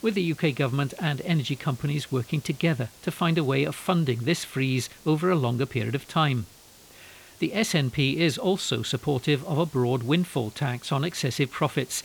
with the UK government and energy companies working together to find a way of funding this freeze over a longer period of time. The SNP is also supportive of a broad windfall tax on excessive profits,